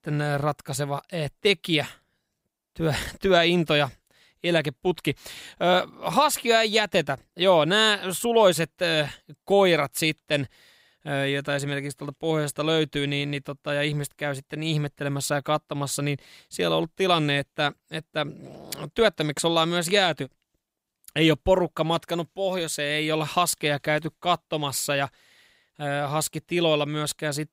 ratkaiseva eh, tekijä, Työ, työinto ja eläkeputki. Haskia ei jätetä. Joo, nämä suloiset ö, koirat sitten jota esimerkiksi tuolta pohjoista löytyy, niin, niin tota, ja ihmiset käy sitten ihmettelemässä ja katsomassa, niin siellä on ollut tilanne, että, että työttömiksi ollaan myös jääty. Ei ole porukka matkanut pohjoiseen, ei ole haskeja käyty katsomassa, ja äh, haskitiloilla myöskään